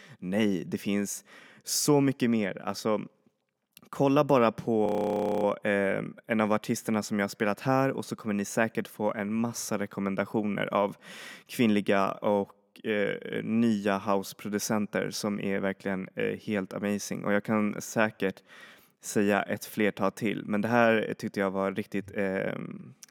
nej, det finns så mycket mer. Alltså, Kolla bara på eh, en av artisterna som jag har spelat här och så kommer ni säkert få en massa rekommendationer av kvinnliga och eh, nya house-producenter som är verkligen eh, helt amazing. Och jag kan säkert säga ett flertal till men det här tyckte jag var riktigt, eh,